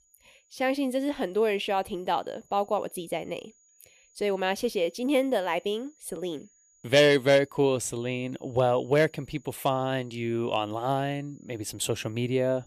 very very cool celine well where can people find you online maybe some social media